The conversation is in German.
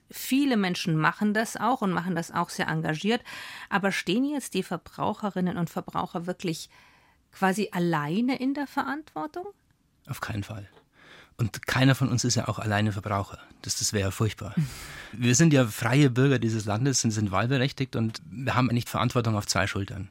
viele Menschen machen das auch und machen das auch sehr engagiert. Aber stehen jetzt die Verbraucherinnen und Verbraucher wirklich quasi alleine in der Verantwortung? Auf keinen Fall. Und keiner von uns ist ja auch alleine Verbraucher. Das, das wäre ja furchtbar. wir sind ja freie Bürger dieses Landes und sind, sind wahlberechtigt und wir haben nicht Verantwortung auf zwei Schultern.